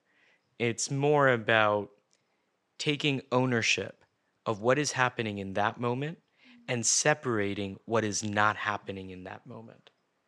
It's more about taking ownership of what is happening in that moment and separating what is not happening in that moment.